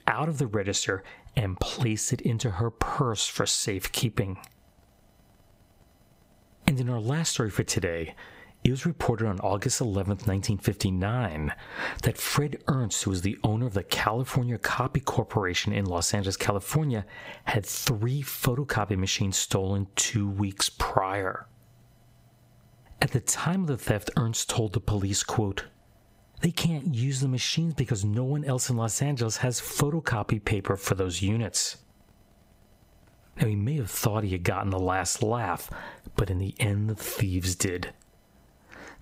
out of the register and placed it into her purse for safekeeping. And in our last story for today, it was reported on August 11, 1959 that Fred Ernst, who was the owner of the California Copy Corporation in Los Angeles, California, had three photocopy machines stolen two weeks prior. At the time of the theft, Ernst told the police, quote, "'They can't use the machines "'because no one else in Los Angeles "'has photocopy paper for those units.'" Now, he may have thought he had gotten the last laugh, but in the end, the thieves did.